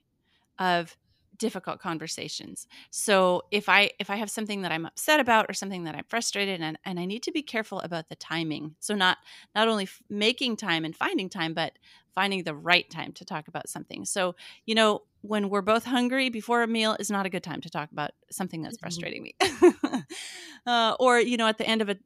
of difficult conversations so if i if i have something that i'm upset about or something that i'm frustrated and, and i need to be careful about the timing so not not only f- making time and finding time but finding the right time to talk about something so you know when we're both hungry before a meal is not a good time to talk about something that's frustrating mm-hmm. me uh, or you know at the end of a